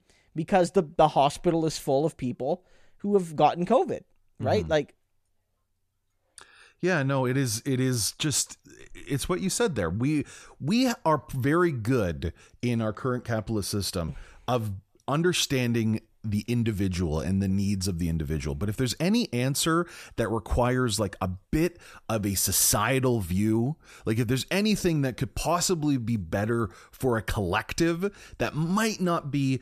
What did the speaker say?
because the the hospital is full of people who have gotten COVID, right? Mm-hmm. Like. Yeah no it is it is just it's what you said there we we are very good in our current capitalist system of understanding the individual and the needs of the individual. But if there's any answer that requires like a bit of a societal view, like if there's anything that could possibly be better for a collective that might not be,